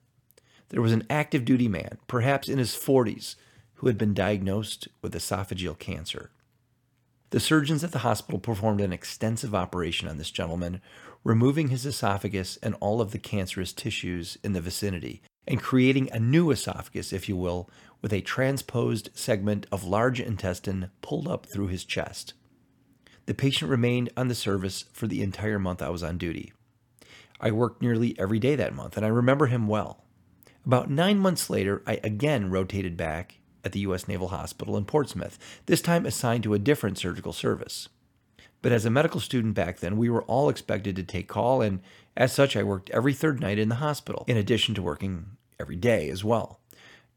There was an active duty man, perhaps in his 40s, who had been diagnosed with esophageal cancer. The surgeons at the hospital performed an extensive operation on this gentleman, removing his esophagus and all of the cancerous tissues in the vicinity, and creating a new esophagus, if you will, with a transposed segment of large intestine pulled up through his chest. The patient remained on the service for the entire month I was on duty. I worked nearly every day that month, and I remember him well. About nine months later, I again rotated back. At the US Naval Hospital in Portsmouth, this time assigned to a different surgical service. But as a medical student back then, we were all expected to take call, and as such, I worked every third night in the hospital, in addition to working every day as well.